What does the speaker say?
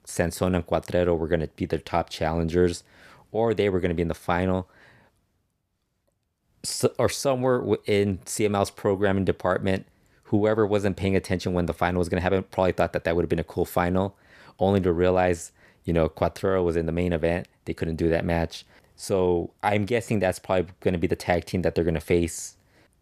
Sansón and Cuatrero were going to be their top challengers, or they were going to be in the final, so, or somewhere in CML's programming department. Whoever wasn't paying attention when the final was going to happen probably thought that that would have been a cool final, only to realize, you know, Cuatrero was in the main event. They couldn't do that match so i'm guessing that's probably going to be the tag team that they're going to face